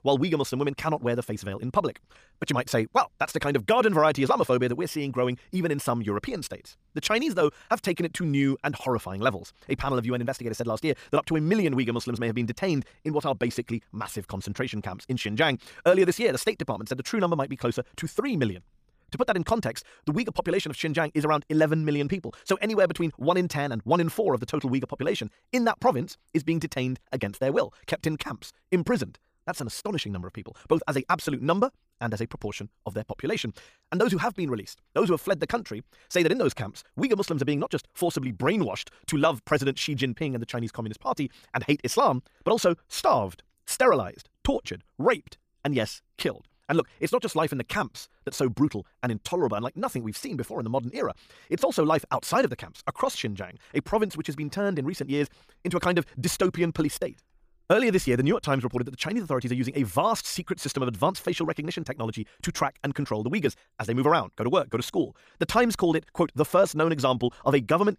while Uyghur Muslim women cannot wear the face veil in public. But you might say, well, that's the kind of garden variety Islamophobia that we're seeing growing even in some European states. The Chinese though have taken it to new and horrifying levels. A panel of UN investigators said last year that up to a million Uyghur Muslims may have been detained in what are basically massive concentration camps in Xinjiang. Earlier this year the state department said the true number might be closer to 3 million. To put that in context, the Uyghur population of Xinjiang is around 11 million people. So anywhere between 1 in 10 and 1 in 4 of the total Uyghur population in that province is being detained against their will kept in camps imprisoned that's an astonishing number of people both as a absolute number and as a proportion of their population and those who have been released those who have fled the country say that in those camps uighur muslims are being not just forcibly brainwashed to love president xi jinping and the chinese communist party and hate islam but also starved sterilized tortured raped and yes, killed. And look, it's not just life in the camps that's so brutal and intolerable, and like nothing we've seen before in the modern era. It's also life outside of the camps, across Xinjiang, a province which has been turned in recent years into a kind of dystopian police state. Earlier this year, the New York Times reported that the Chinese authorities are using a vast secret system of advanced facial recognition technology to track and control the Uyghurs as they move around, go to work, go to school. the times called it, quote, the first known example of a government